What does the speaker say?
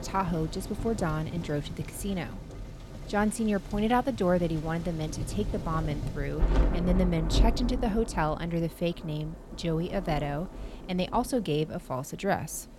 Tahoe just before dawn and drove to the casino. John senior pointed out the door that he wanted the men to take the bomb in through and then the men checked into the hotel under the fake name Joey Avetto and they also gave a false address